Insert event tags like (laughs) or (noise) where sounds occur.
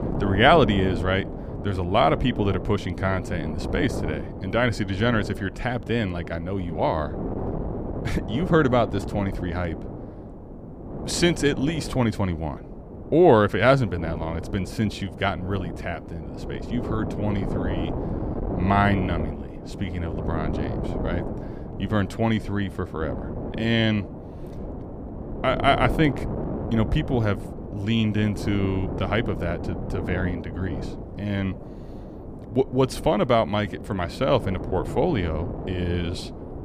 the reality is, right? There's a lot of people that are pushing content in the space today. And Dynasty Degenerates, if you're tapped in, like I know you are, (laughs) you've heard about this twenty three hype since at least twenty twenty one. Or if it hasn't been that long, it's been since you've gotten really tapped into the space. You've heard twenty three, mind-numbingly speaking of LeBron James, right? You've earned twenty three for forever, and I, I think you know people have leaned into the hype of that to, to varying degrees. And what's fun about Mike for myself in a portfolio is